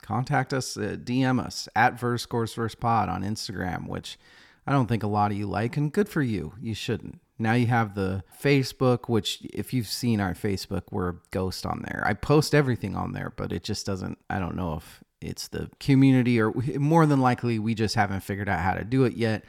Contact us, uh, DM us at versecourseversepod on Instagram, which I don't think a lot of you like, and good for you. You shouldn't. Now, you have the Facebook, which, if you've seen our Facebook, we're a ghost on there. I post everything on there, but it just doesn't. I don't know if it's the community or we, more than likely we just haven't figured out how to do it yet,